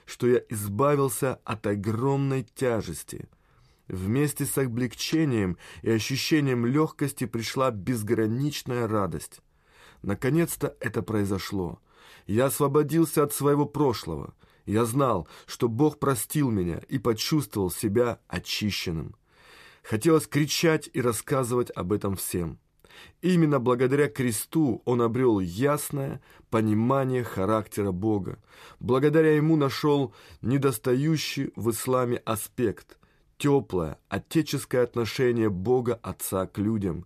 что я избавился от огромной тяжести. Вместе с облегчением и ощущением легкости пришла безграничная радость. Наконец-то это произошло. Я освободился от своего прошлого. Я знал, что Бог простил меня и почувствовал себя очищенным. Хотелось кричать и рассказывать об этом всем. Именно благодаря кресту он обрел ясное понимание характера Бога, благодаря ему нашел недостающий в исламе аспект, теплое отеческое отношение Бога Отца к людям